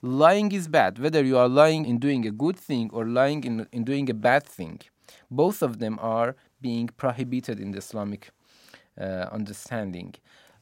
lying is bad whether you are lying in doing a good thing or lying in, in doing a bad thing both of them are being prohibited in the Islamic uh, understanding. Uh,